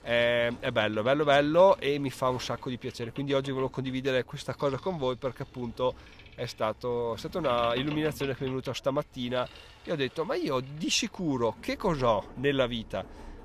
è bello, bello bello e mi fa un sacco di piacere. Quindi oggi volevo condividere questa cosa con voi perché appunto è, stato, è stata una illuminazione che mi è venuta stamattina e ho detto "Ma io di sicuro che cos'ho nella vita